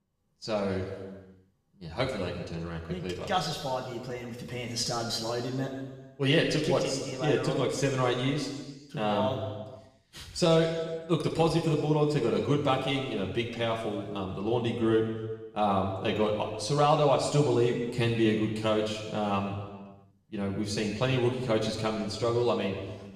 so. Yeah, hopefully they can turn around quickly. I mean, but Gus's five-year plan with the Panthers started slow, didn't it? Well, yeah, it took it gear yeah, later it took on. like seven or eight years. Took um, a while. So, look, the positive for the Bulldogs—they got a good backing in you know, a big, powerful um, the Laundy group. Um, they got uh, Seraldo I still believe can be a good coach. Um, you know, we've seen plenty of rookie coaches come in and struggle. I mean,